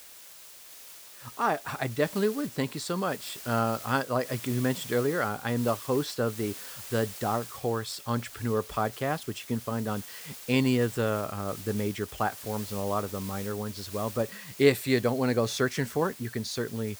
I, I definitely would. Thank you so much. Uh, I, like you mentioned earlier, I, I am the host of the, the Dark Horse Entrepreneur Podcast, which you can find on any of the uh, the major platforms and a lot of the minor ones as well. But if you don't want to go searching for it, you can certainly